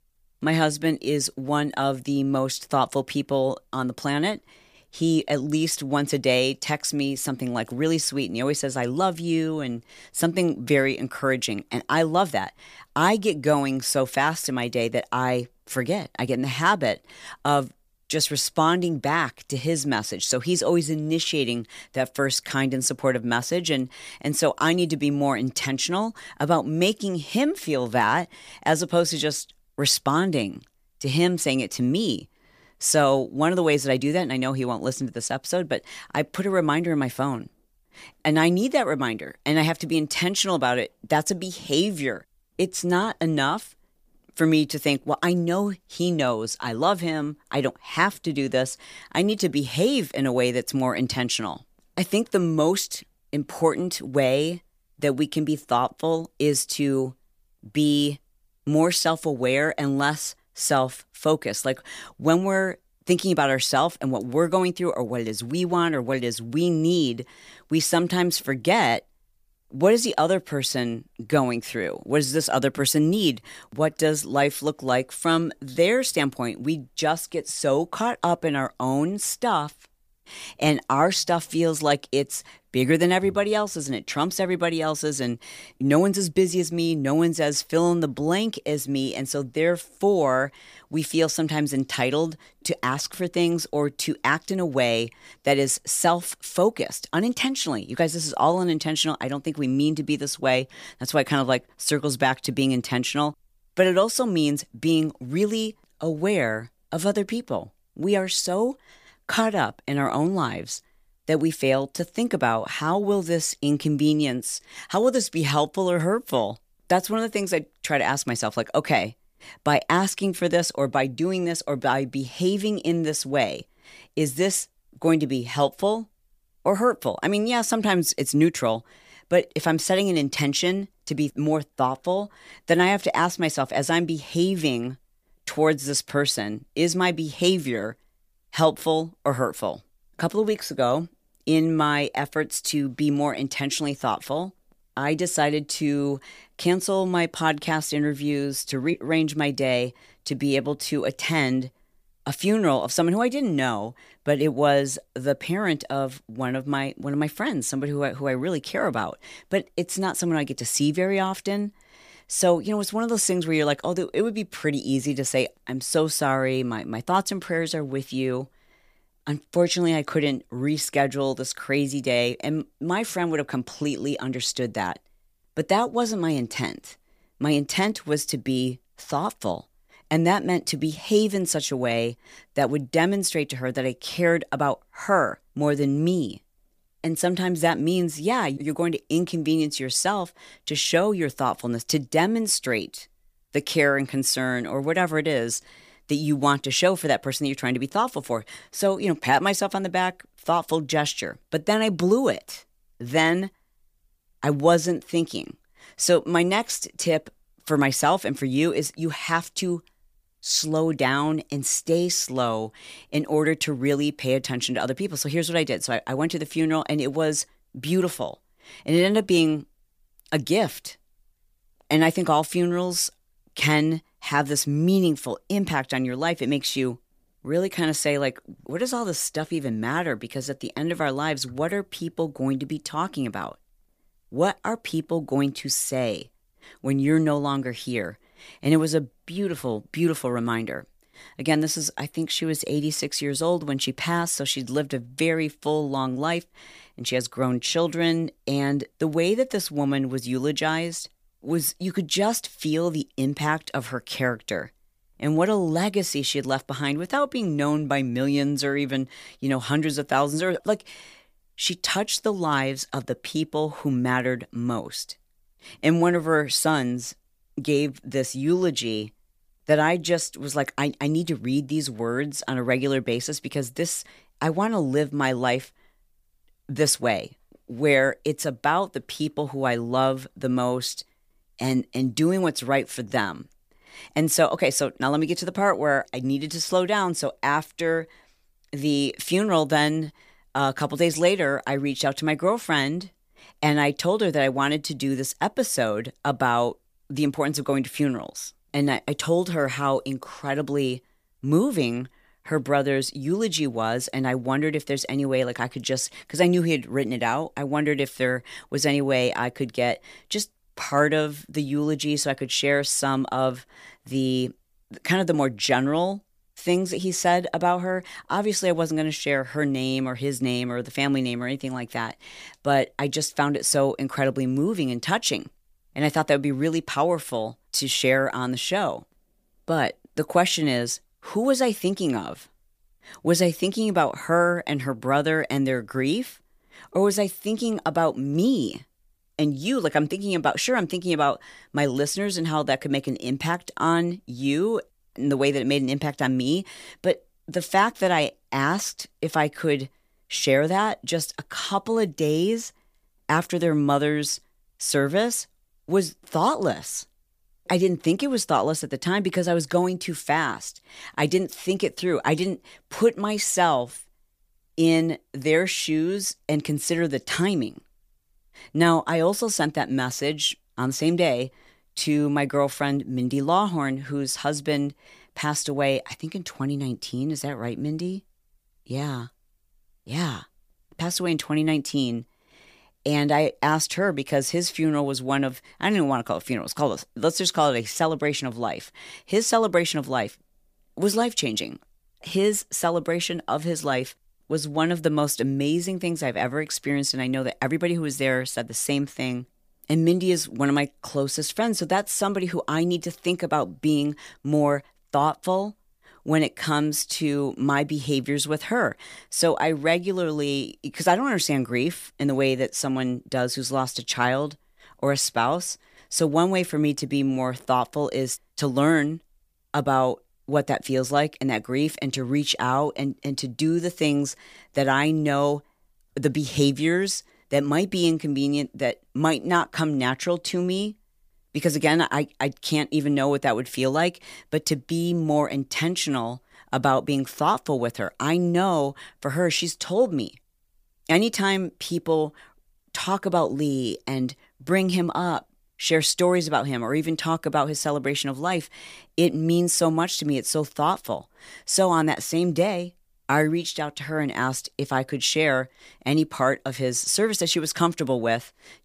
My husband is one of the most thoughtful people on the planet. He at least once a day texts me something like really sweet. And he always says, I love you, and something very encouraging. And I love that. I get going so fast in my day that I forget. I get in the habit of just responding back to his message. So he's always initiating that first kind and supportive message. And, and so I need to be more intentional about making him feel that as opposed to just responding to him saying it to me. So, one of the ways that I do that, and I know he won't listen to this episode, but I put a reminder in my phone and I need that reminder and I have to be intentional about it. That's a behavior. It's not enough for me to think, well, I know he knows I love him. I don't have to do this. I need to behave in a way that's more intentional. I think the most important way that we can be thoughtful is to be more self aware and less. Self-focused. Like when we're thinking about ourselves and what we're going through, or what it is we want, or what it is we need, we sometimes forget what is the other person going through? What does this other person need? What does life look like from their standpoint? We just get so caught up in our own stuff. And our stuff feels like it's bigger than everybody else's and it trumps everybody else's. And no one's as busy as me. No one's as fill in the blank as me. And so, therefore, we feel sometimes entitled to ask for things or to act in a way that is self focused, unintentionally. You guys, this is all unintentional. I don't think we mean to be this way. That's why it kind of like circles back to being intentional. But it also means being really aware of other people. We are so caught up in our own lives that we fail to think about how will this inconvenience how will this be helpful or hurtful that's one of the things i try to ask myself like okay by asking for this or by doing this or by behaving in this way is this going to be helpful or hurtful i mean yeah sometimes it's neutral but if i'm setting an intention to be more thoughtful then i have to ask myself as i'm behaving towards this person is my behavior Helpful or hurtful. A couple of weeks ago, in my efforts to be more intentionally thoughtful, I decided to cancel my podcast interviews, to rearrange my day to be able to attend a funeral of someone who I didn't know, but it was the parent of one of my one of my friends, somebody who I, who I really care about, but it's not someone I get to see very often. So, you know, it's one of those things where you're like, oh, it would be pretty easy to say, I'm so sorry. My, my thoughts and prayers are with you. Unfortunately, I couldn't reschedule this crazy day. And my friend would have completely understood that. But that wasn't my intent. My intent was to be thoughtful. And that meant to behave in such a way that would demonstrate to her that I cared about her more than me. And sometimes that means, yeah, you're going to inconvenience yourself to show your thoughtfulness, to demonstrate the care and concern or whatever it is that you want to show for that person that you're trying to be thoughtful for. So, you know, pat myself on the back, thoughtful gesture. But then I blew it. Then I wasn't thinking. So, my next tip for myself and for you is you have to slow down and stay slow in order to really pay attention to other people so here's what i did so I, I went to the funeral and it was beautiful and it ended up being a gift and i think all funerals can have this meaningful impact on your life it makes you really kind of say like what does all this stuff even matter because at the end of our lives what are people going to be talking about what are people going to say when you're no longer here and it was a beautiful beautiful reminder again this is i think she was eighty six years old when she passed so she'd lived a very full long life and she has grown children and the way that this woman was eulogized was you could just feel the impact of her character and what a legacy she had left behind without being known by millions or even you know hundreds of thousands or like she touched the lives of the people who mattered most and one of her sons gave this eulogy that I just was like, I, I need to read these words on a regular basis because this I want to live my life this way, where it's about the people who I love the most and and doing what's right for them. And so, okay, so now let me get to the part where I needed to slow down. So after the funeral, then uh, a couple days later, I reached out to my girlfriend and I told her that I wanted to do this episode about the importance of going to funerals and I, I told her how incredibly moving her brother's eulogy was and i wondered if there's any way like i could just because i knew he had written it out i wondered if there was any way i could get just part of the eulogy so i could share some of the kind of the more general things that he said about her obviously i wasn't going to share her name or his name or the family name or anything like that but i just found it so incredibly moving and touching and I thought that would be really powerful to share on the show. But the question is who was I thinking of? Was I thinking about her and her brother and their grief? Or was I thinking about me and you? Like, I'm thinking about, sure, I'm thinking about my listeners and how that could make an impact on you and the way that it made an impact on me. But the fact that I asked if I could share that just a couple of days after their mother's service was thoughtless i didn't think it was thoughtless at the time because i was going too fast i didn't think it through i didn't put myself in their shoes and consider the timing now i also sent that message on the same day to my girlfriend mindy lawhorn whose husband passed away i think in 2019 is that right mindy yeah yeah passed away in 2019 and I asked her because his funeral was one of I didn't even want to call it funeral,'s called Let's just call it a celebration of life. His celebration of life was life-changing. His celebration of his life was one of the most amazing things I've ever experienced, and I know that everybody who was there said the same thing. And Mindy is one of my closest friends, so that's somebody who I need to think about being more thoughtful. When it comes to my behaviors with her. So I regularly, because I don't understand grief in the way that someone does who's lost a child or a spouse. So, one way for me to be more thoughtful is to learn about what that feels like and that grief and to reach out and, and to do the things that I know, the behaviors that might be inconvenient, that might not come natural to me. Because again, I, I can't even know what that would feel like, but to be more intentional about being thoughtful with her. I know for her, she's told me anytime people talk about Lee and bring him up, share stories about him, or even talk about his celebration of life, it means so much to me. It's so thoughtful. So on that same day, I reached out to her and asked if I could share any part of his service that she was comfortable with,